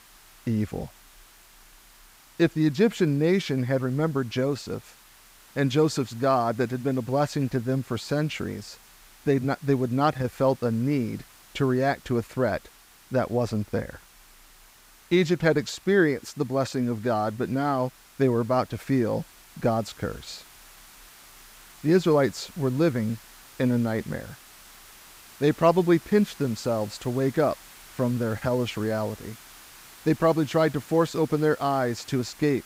evil. If the Egyptian nation had remembered Joseph and Joseph's God that had been a blessing to them for centuries, not, they would not have felt a need to react to a threat that wasn't there. Egypt had experienced the blessing of God, but now they were about to feel God's curse. The Israelites were living in a nightmare. They probably pinched themselves to wake up from their hellish reality they probably tried to force open their eyes to